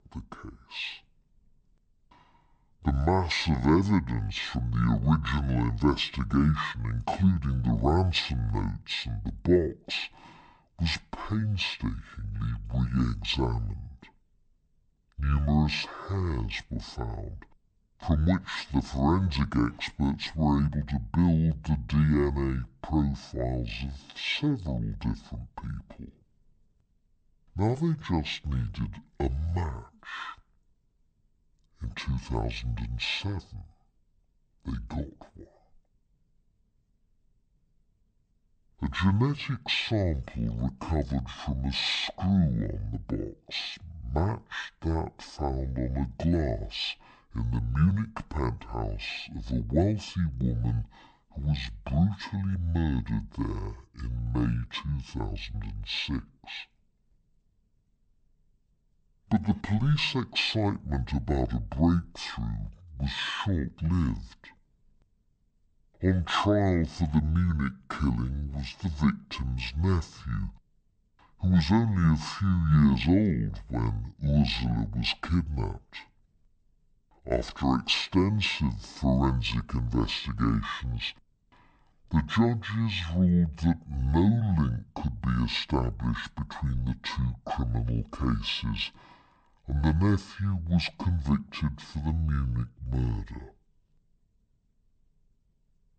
the case. The mass of evidence from the original investigation, including the ransom notes and the box, was painstakingly re examined. Numerous hairs were found. From which the forensic experts were able to build the DNA profiles of several different people. Now they just needed a match. In 2007, they got one. A genetic sample recovered from a screw on the box matched that found on a glass in the Munich penthouse of a wealthy woman who was brutally murdered there in May 2006. But the police excitement about a breakthrough was short lived. On trial for the Munich killing was the victim's nephew. Who was only a few years old when Ursula was kidnapped. After extensive forensic investigations, the judges ruled that no link could be established between the two criminal cases, and the nephew was convicted for the Munich murder.